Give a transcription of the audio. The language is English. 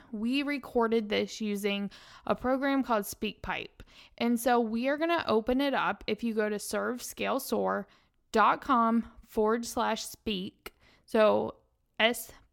we recorded this using a program called SpeakPipe. And so we are gonna open it up if you go to servescalesor.com forward slash speak. So